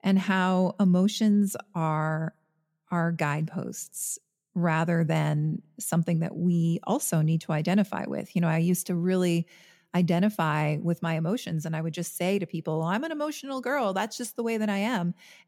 and how emotions are our guideposts rather than something that we also need to identify with. You know, I used to really identify with my emotions and I would just say to people, well, "I'm an emotional girl, that's just the way that I am."